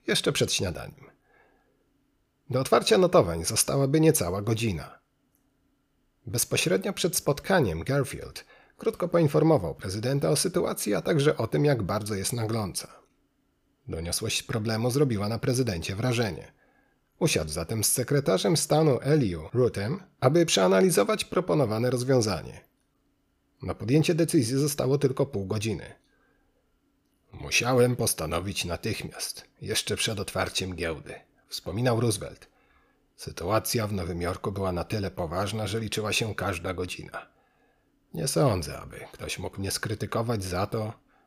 jeszcze przed śniadaniem. Do otwarcia notowań zostałaby niecała godzina. Bezpośrednio przed spotkaniem Garfield Krótko poinformował prezydenta o sytuacji, a także o tym, jak bardzo jest nagląca. Doniosłość problemu zrobiła na prezydencie wrażenie. Usiadł zatem z sekretarzem stanu Eliu Rutem, aby przeanalizować proponowane rozwiązanie. Na podjęcie decyzji zostało tylko pół godziny. Musiałem postanowić natychmiast, jeszcze przed otwarciem giełdy, wspominał Roosevelt. Sytuacja w Nowym Jorku była na tyle poważna, że liczyła się każda godzina. Nie sądzę, aby ktoś mógł mnie skrytykować za to,